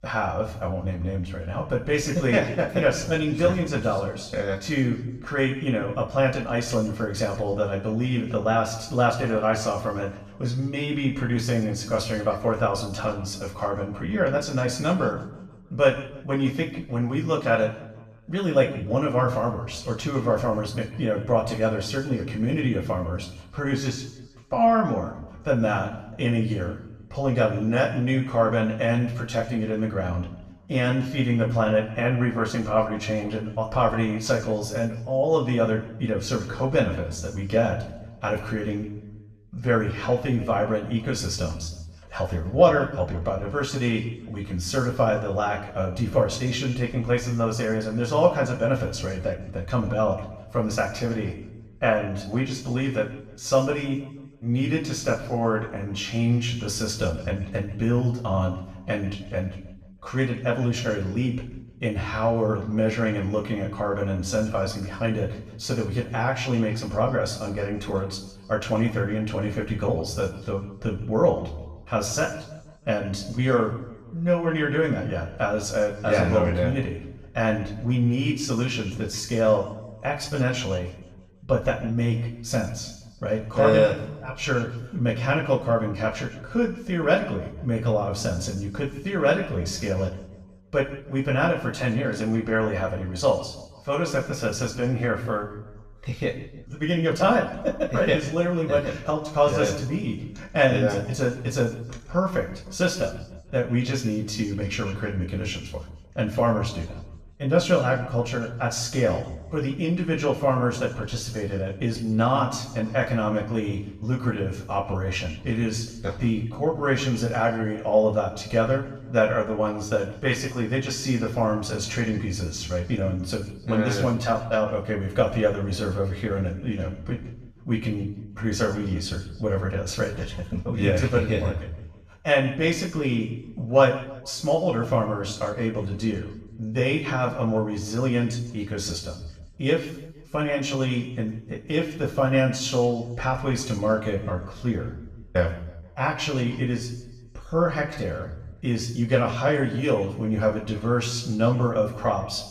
have. I won't name names right now, but basically, you know, spending billions of dollars yeah. to create, you know, a plant in Iceland, for example, that I believe at the last last data that I saw from it was maybe producing and sequestering about four thousand tons of carbon per year, and that's a nice number. But when you think when we look at it, really, like one of our farmers or two of our farmers, make, you know, brought together, certainly a community of farmers produces far more than that in a year. Pulling down net new carbon and protecting it in the ground and feeding the planet and reversing poverty change and poverty cycles and all of the other, you know, sort of co benefits that we get out of creating very healthy, vibrant ecosystems, healthier water, healthier biodiversity. We can certify the lack of deforestation taking place in those areas. I and mean, there's all kinds of benefits, right, that, that come about from this activity. And we just believe that somebody, Needed to step forward and change the system, and, and build on, and and create an evolutionary leap in how we're measuring and looking at carbon and incentivizing behind it, so that we could actually make some progress on getting towards our twenty thirty and twenty fifty goals that the the world has set, and we are nowhere near doing that yet as a, as yeah, a global no community. And we need solutions that scale exponentially, but that make sense, right? Carbon. Uh. Capture mechanical carbon capture could theoretically make a lot of sense, and you could theoretically scale it. But we've been at it for ten years, and we barely have any results. Photosynthesis has been here for the beginning of time, right? Is literally what helped cause yeah. us to be, and yeah. it's a it's a perfect system that we just need to make sure we're creating the conditions for. And farmers do that. Industrial agriculture at scale. For the individual farmers that participate in it, is not an economically lucrative operation. It is yep. the corporations that aggregate all of that together that are the ones that basically they just see the farms as trading pieces, right? You know, and so when uh, this one tapped out, okay, we've got the other reserve over here, and it, you know, we, we can produce our wheaties or whatever it is, right? that We need yeah, to put in the yeah. market, and basically, what smallholder farmers are able to do. They have a more resilient ecosystem. If financially and if the financial pathways to market are clear, yeah. actually, it is per hectare is you get a higher yield when you have a diverse number of crops